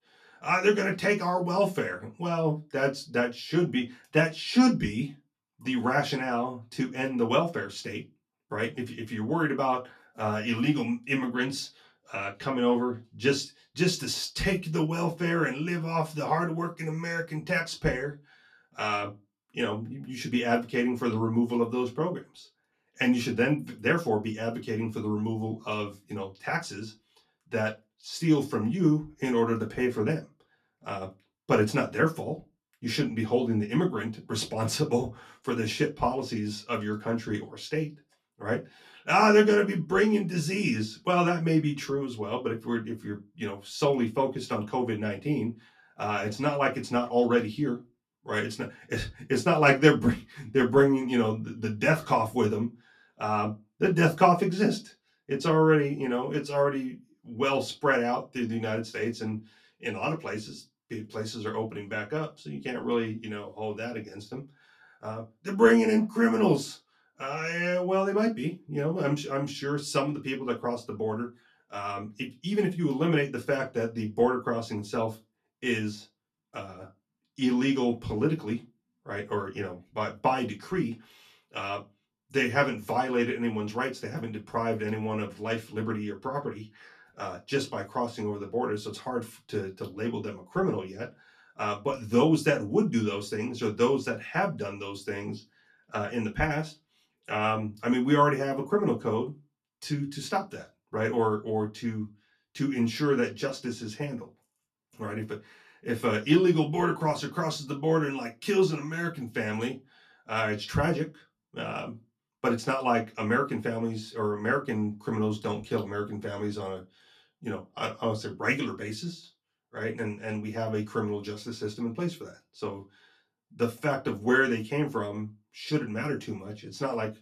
Uh, they're going to take our welfare. Well, that's that should be that should be the rationale to end the welfare state, right? If, if you're worried about uh, illegal immigrants uh, coming over just just to take the welfare and live off the hardworking American taxpayer, uh, you know, you should be advocating for the removal of those programs, and you should then therefore be advocating for the removal of you know taxes. That steal from you in order to pay for them, uh, but it's not their fault. You shouldn't be holding the immigrant responsible for the shit policies of your country or state, right? Ah, they're going to be bringing disease. Well, that may be true as well, but if we're if you're you know solely focused on COVID nineteen, uh, it's not like it's not already here, right? It's not. It's not like they're bring, they're bringing you know the, the death cough with them. Uh, the death cough exists. It's already you know it's already. Well spread out through the United States, and in a lot of places, places are opening back up. So you can't really, you know, hold that against them. Uh, they're bringing in criminals. Uh, yeah, Well, they might be. You know, I'm I'm sure some of the people that cross the border. Um, if even if you eliminate the fact that the border crossing itself is uh, illegal politically, right, or you know by by decree, uh, they haven't violated anyone's rights. They haven't deprived anyone of life, liberty, or property. Uh, just by crossing over the border, so it's hard f- to to label them a criminal yet. Uh, but those that would do those things, or those that have done those things uh, in the past, um, I mean, we already have a criminal code to to stop that, right? Or or to to ensure that justice is handled, right? If a, if an illegal border crosser crosses the border and like kills an American family, uh, it's tragic. Um, but it's not like american families or american criminals don't kill american families on a you know i would say regular basis right and and we have a criminal justice system in place for that so the fact of where they came from shouldn't matter too much it's not like